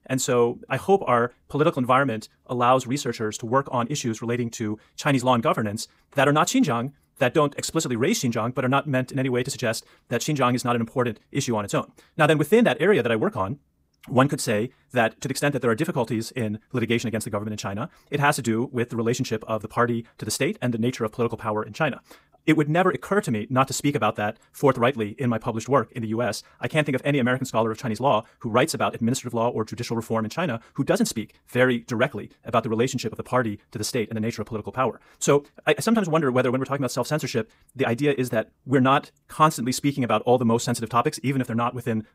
And so I hope our political environment allows researchers to work on issues relating to Chinese law and governance that are not Xinjiang. That don't explicitly raise Xinjiang, but are not meant in any way to suggest that Xinjiang is not an important issue on its own. Now, then, within that area that I work on, one could say that to the extent that there are difficulties in litigation against the government in China, it has to do with the relationship of the party to the state and the nature of political power in China. It would never occur to me not to speak about that. Forthrightly, in my published work in the US, I can't think of any American scholar of Chinese law who writes about administrative law or judicial reform in China who doesn't speak very directly about the relationship of the party to the state and the nature of political power. So I, I sometimes wonder whether, when we're talking about self censorship, the idea is that we're not. Constantly speaking about all the most sensitive topics, even if they're not within